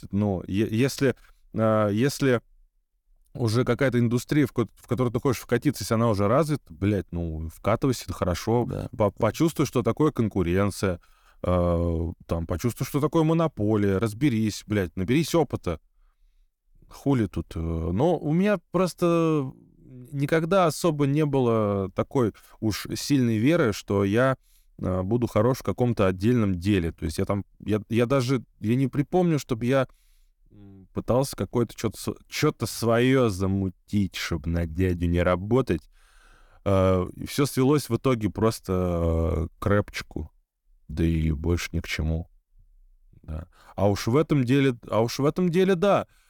ну, е- если, а- если уже какая-то индустрия, в которую ты хочешь вкатиться, если она уже развита, блядь, ну вкатывайся, это хорошо. Yeah. Почувствуй, что такое конкуренция, там, почувствуй, что такое монополия. Разберись, блядь, наберись опыта. Хули тут. Но у меня просто никогда особо не было такой уж сильной веры, что я буду хорош в каком-то отдельном деле. То есть я там. Я, я даже. Я не припомню, чтобы я. Пытался какое то что-то свое замутить, чтобы на дядю не работать. Uh, Все свелось в итоге просто uh, крепчку, да и больше ни к чему. Да. А уж в этом деле, а уж в этом деле, да,